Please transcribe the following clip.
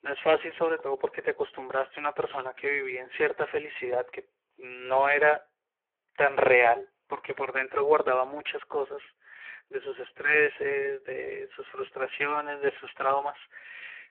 no es fácil sobre todo porque te acostumbraste a una persona que vivía en cierta felicidad que no era tan real porque por dentro guardaba muchas cosas de sus estreses de sus frustraciones de sus traumas